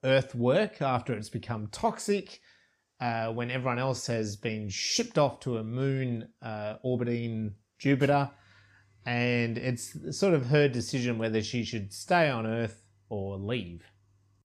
earth work after it's become toxic uh, when everyone else has been shipped off to a moon uh, orbiting Jupiter. And it's sort of her decision whether she should stay on Earth or leave.